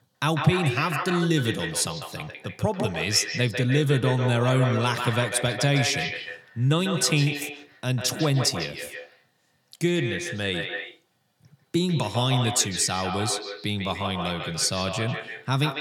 Alpine have delivered on something. The problem is they've delivered on their own lack of expectation. 19th and 20th. Goodness me! Being behind the two saubers being behind Logan Sargent, having